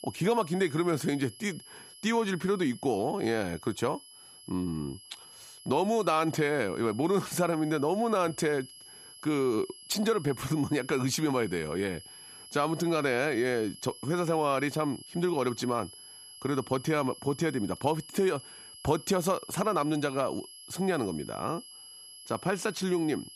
기가 막힌데, 그러면서 이제 띄워질 필요도 있고, 예, 그렇죠. 음, 너무 나한테, 모르는 사람인데, 너무 나한테 그, 친절을 베푸는 건 약간 의심해봐야 돼요, 예. 자, 아무튼 간에, 예, 저 회사 생활이 참 힘들고 어렵지만, 그래도 버텨야, 버텨야 됩니다. 버텨, 버텨서 살아남는 자가 승리하는 겁니다. 자, 8476님,